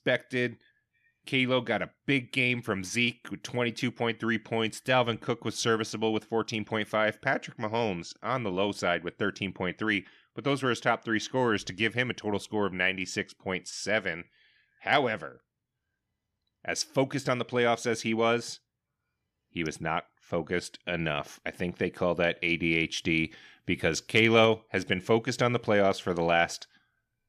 Kalo got a big game from Zeke with 22.3 points. Dalvin Cook was serviceable with 14.5. Patrick Mahomes on the low side with 13.3. But those were his top three scorers to give him a total score of 96.7. However, as focused on the playoffs as he was, he was not focused enough. I think they call that ADHD because Kalo has been focused on the playoffs for the last.